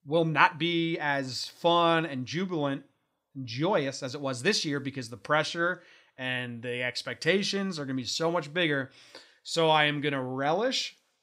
will not be as fun and jubilant and joyous as it was this year because the pressure and the expectations are gonna be so much bigger so I am gonna relish